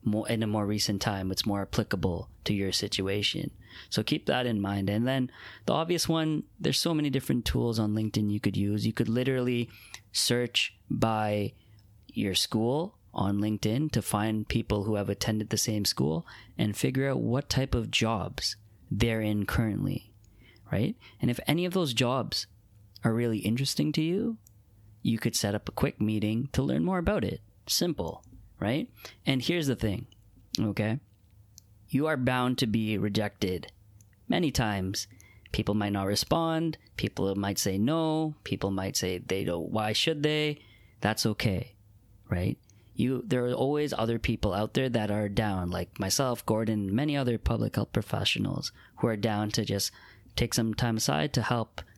more in a more recent time. It's more applicable to your situation. So keep that in mind. And then the obvious one there's so many different tools on LinkedIn you could use. You could literally search by your school on LinkedIn to find people who have attended the same school and figure out what type of jobs they're in currently. Right. And if any of those jobs are really interesting to you, you could set up a quick meeting to learn more about it simple, right? And here's the thing. Okay. You are bound to be rejected. Many times people might not respond, people might say no, people might say they don't. Why should they? That's okay, right? You there are always other people out there that are down like myself, Gordon, many other public health professionals who are down to just take some time aside to help